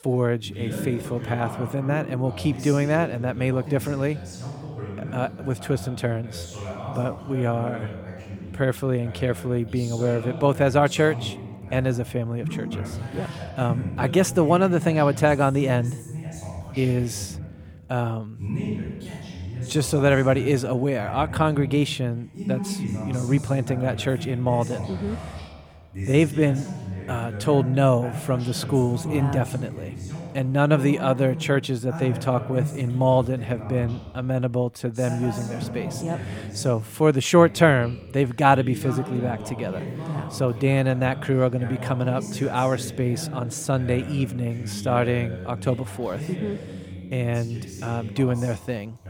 forge a faithful path within that, and we'll keep doing that, and that may look differently uh, with twists and turns. But we are prayerfully and carefully being aware of it, both as our church and as a family of churches yep. um, i guess the one other thing i would tag on the end is um, just so that everybody is aware our congregation that's you know replanting that church in malden mm-hmm. they've been uh, told no from the schools yeah. indefinitely and none of the other churches that they've talked with in Malden have been amenable to them using their space. Yep. So for the short term, they've got to be physically back together. Yeah. So Dan and that crew are going to be coming up to our space on Sunday evenings, starting October fourth, mm-hmm. and um, doing their thing.